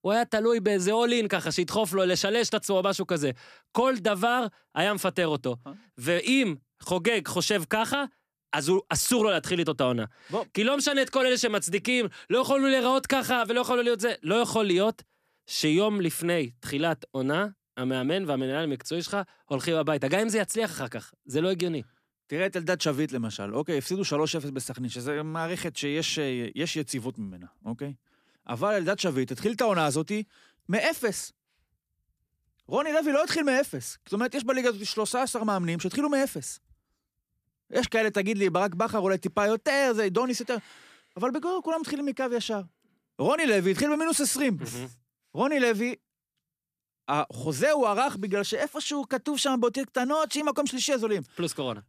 הוא היה תלוי באיזה אול אין ככה, שידחוף לו לשלש את עצמו או משהו כזה. כל דבר היה מפטר אותו. Huh? ואם חוגג חושב ככה, אז הוא אסור לו להתחיל איתו את העונה. כי לא משנה את כל אלה שמצדיקים, לא יכולנו להיראות ככה ולא יכולנו להיות זה. לא יכול להיות שיום לפני תחילת עונה, המאמן והמנהל המקצועי שלך הולכים הביתה. גם אם זה יצליח אחר כך, זה לא הגיוני. תראה את אלדד שביט למשל, אוקיי? הפסידו 3-0 בסכנין, שזה מערכת שיש יציבות ממנה, אוקיי? אבל אלדד שביט התחיל את העונה הזאתי 0 רוני לוי לא התחיל מ-0. זאת אומרת, יש בליגה הזאת 13 מאמנים שהתחילו מ-0. יש כאלה, תגיד לי, ברק בכר אולי טיפה יותר, זה דוניס יותר, אבל בגלל, כולם מתחילים מקו ישר. רוני לוי התחיל במינוס 20. רוני לוי... החוזה הוא ערך בגלל שאיפשהו כתוב שם באותיר קטנות, שעם מקום שלישי אז עולים. פלוס קורונה.